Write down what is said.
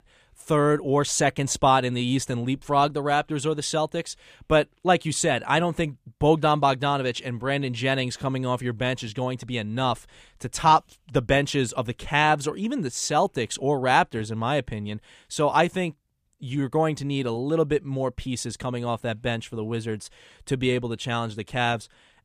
Third or second spot in the East and leapfrog the Raptors or the Celtics. But like you said, I don't think Bogdan Bogdanovich and Brandon Jennings coming off your bench is going to be enough to top the benches of the Cavs or even the Celtics or Raptors, in my opinion. So I think you're going to need a little bit more pieces coming off that bench for the Wizards to be able to challenge the Cavs.